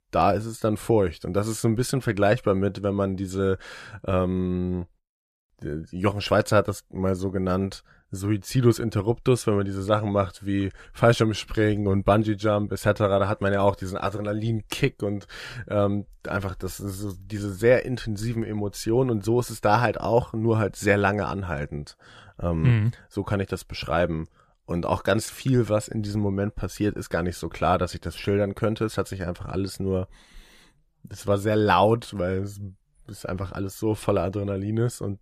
Da ist es dann Furcht. Und das ist so ein bisschen vergleichbar mit, wenn man diese ähm, Jochen Schweizer hat das mal so genannt, Suizidus interruptus, wenn man diese Sachen macht wie Fallschirmspringen und Bungee Jump, etc., da hat man ja auch diesen Adrenalinkick und ähm, einfach das, ist so diese sehr intensiven Emotionen und so ist es da halt auch nur halt sehr lange anhaltend. Ähm, mhm. So kann ich das beschreiben. Und auch ganz viel, was in diesem Moment passiert, ist gar nicht so klar, dass ich das schildern könnte. Es hat sich einfach alles nur, es war sehr laut, weil es ist einfach alles so voller Adrenalin ist und